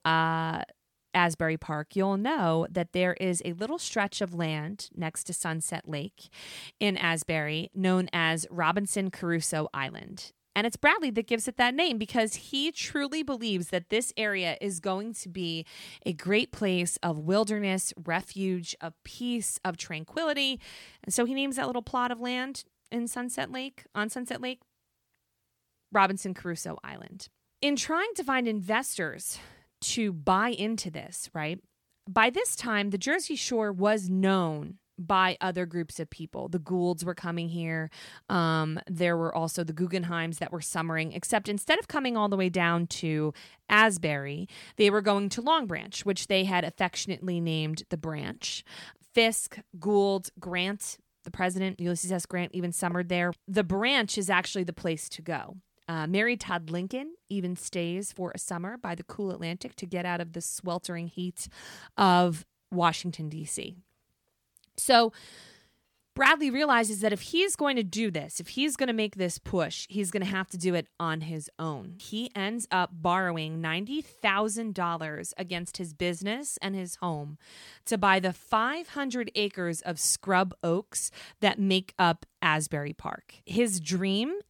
uh, Asbury Park, you'll know that there is a little stretch of land next to Sunset Lake in Asbury known as Robinson Caruso Island. And it's Bradley that gives it that name because he truly believes that this area is going to be a great place of wilderness, refuge, of peace, of tranquility. And so he names that little plot of land in Sunset Lake, on Sunset Lake. Robinson Crusoe Island. In trying to find investors to buy into this, right, by this time, the Jersey Shore was known by other groups of people. The Goulds were coming here. Um, there were also the Guggenheims that were summering, except instead of coming all the way down to Asbury, they were going to Long Branch, which they had affectionately named The Branch. Fisk, Gould, Grant, the president, Ulysses S. Grant, even summered there. The Branch is actually the place to go. Uh, Mary Todd Lincoln even stays for a summer by the cool Atlantic to get out of the sweltering heat of Washington, D.C. So. Bradley realizes that if he's going to do this, if he's going to make this push, he's going to have to do it on his own. He ends up borrowing $90,000 against his business and his home to buy the 500 acres of scrub oaks that make up Asbury Park. His dream